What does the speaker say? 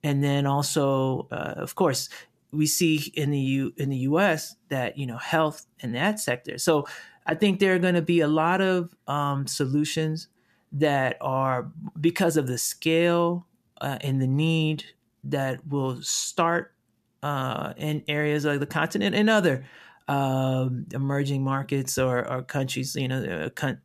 and then also uh, of course we see in the U in the US that you know health in that sector so i think there are going to be a lot of um solutions that are because of the scale uh, and the need that will start uh in areas like the continent and other uh, emerging markets or or countries you know uh, con-